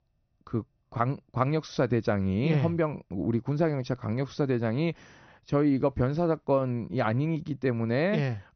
광역수사대장이 예. 헌병 우리 군사경찰 광역수사대장이. 저희, 이거 변사사건이 아니기 때문에,